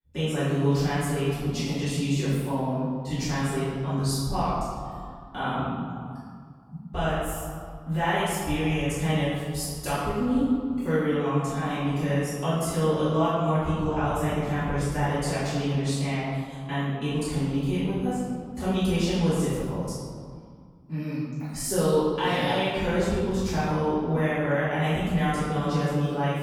things like Google Translate, which you can just use your phone to translate on the spot. Um, but that experience kind of stuck with me. For a real long time, because until a lot more people outside the campus started to actually understand and able to communicate with us, communication was difficult. Mm. So yeah. I, I encourage people to travel wherever. And I think now technology has made life